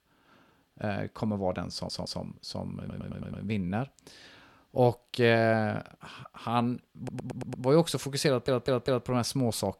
kommer vara den som, som vinner. Och eh, han var ju också fokuserad på de här